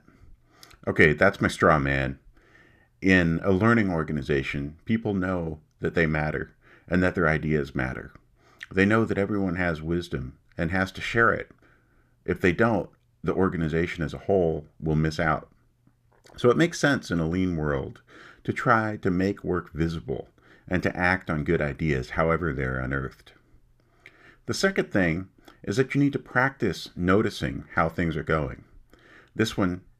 Okay, that's my straw man. In a learning organization, people know that they matter and that their ideas matter. They know that everyone has wisdom and has to share it. If they don't, the organization as a whole will miss out. So it makes sense in a lean world to try to make work visible and to act on good ideas however they're unearthed. The second thing is that you need to practice noticing how things are going. This one